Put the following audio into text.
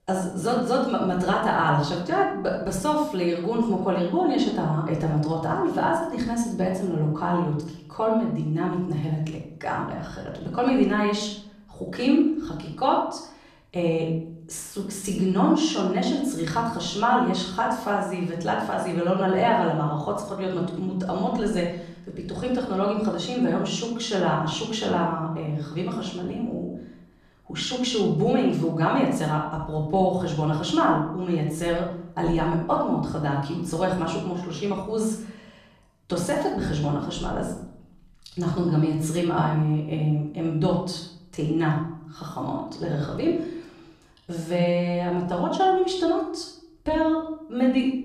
אז זאת, זאת מטרת העל. עכשיו, את יודעת, בסוף לארגון כמו כל ארגון יש את, ה... את המטרות העל, ואז את נכנסת בעצם ללוקאליות, כי כל מדינה מתנהלת לגמרי אחרת. ובכל מדינה יש חוקים, חקיקות, סוג סגנון שונה של צריכת חשמל, יש חד פאזי ותלת פאזי ולא נלאה, אבל המערכות צריכות להיות מת, מותאמות לזה, ופיתוחים טכנולוגיים חדשים, והיום שוק של, של הרכבים החשמליים הוא, הוא שוק שהוא בומינג, והוא גם מייצר, אפרופו חשבון החשמל, הוא מייצר עלייה מאוד מאוד חדה, כי הוא צורך משהו כמו 30 אחוז תוספת בחשבון החשמל, אז אנחנו גם מייצרים עמדות טעינה חכמות לרכבים. והמטרות שלנו משתנות פר, מדי,